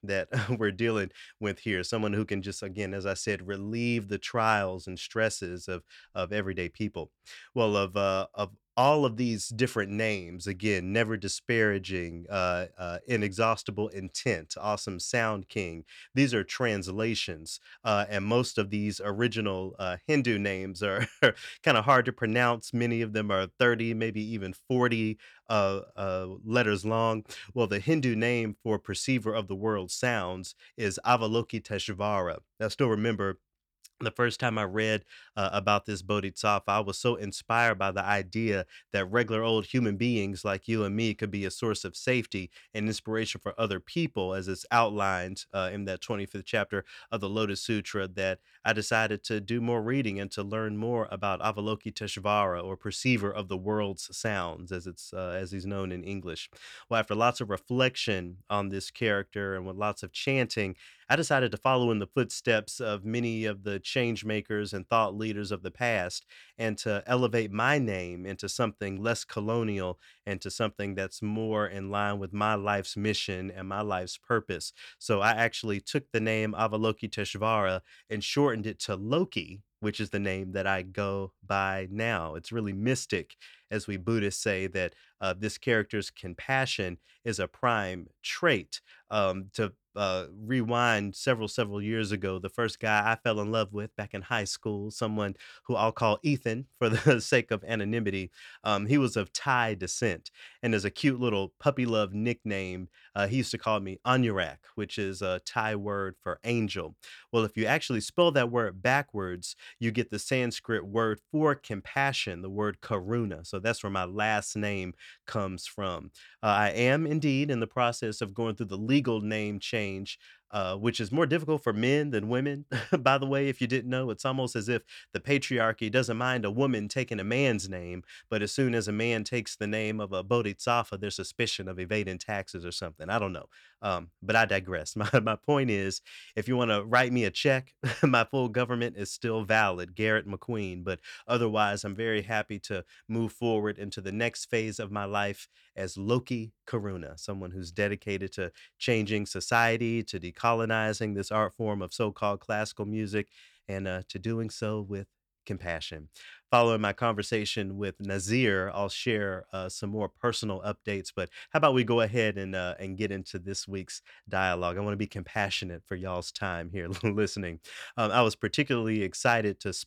that we're dealing with here. Someone who can just, again, as I said, relieve. The trials and stresses of, of everyday people, well, of uh, of all of these different names again, never disparaging, uh, uh, inexhaustible intent, awesome sound king. These are translations, uh, and most of these original uh, Hindu names are, are kind of hard to pronounce. Many of them are thirty, maybe even forty uh, uh, letters long. Well, the Hindu name for perceiver of the world sounds is Avalokiteshvara. Now, still remember. The first time I read uh, about this bodhisattva, I was so inspired by the idea that regular old human beings like you and me could be a source of safety and inspiration for other people, as it's outlined uh, in that 25th chapter of the Lotus Sutra. That I decided to do more reading and to learn more about Avalokiteshvara, or Perceiver of the World's Sounds, as it's uh, as he's known in English. Well, after lots of reflection on this character and with lots of chanting i decided to follow in the footsteps of many of the change makers and thought leaders of the past and to elevate my name into something less colonial and to something that's more in line with my life's mission and my life's purpose so i actually took the name avalokiteshvara and shortened it to loki which is the name that i go by now it's really mystic as we buddhists say that uh, this character's compassion is a prime trait um, to uh, rewind several, several years ago, the first guy I fell in love with back in high school, someone who I'll call Ethan for the sake of anonymity. Um, he was of Thai descent, and has a cute little puppy love nickname. Uh, he used to call me Anurak, which is a Thai word for angel. Well, if you actually spell that word backwards, you get the Sanskrit word for compassion, the word Karuna. So that's where my last name comes from. Uh, I am indeed in the process of going through the legal name change change. Uh, which is more difficult for men than women, by the way. If you didn't know, it's almost as if the patriarchy doesn't mind a woman taking a man's name, but as soon as a man takes the name of a bodhisattva, there's suspicion of evading taxes or something. I don't know, um, but I digress. My my point is, if you want to write me a check, my full government is still valid, Garrett McQueen. But otherwise, I'm very happy to move forward into the next phase of my life as Loki Karuna, someone who's dedicated to changing society to. De- Colonizing this art form of so-called classical music, and uh, to doing so with compassion. Following my conversation with Nazir, I'll share uh, some more personal updates. But how about we go ahead and uh, and get into this week's dialogue? I want to be compassionate for y'all's time here listening. Um, I was particularly excited to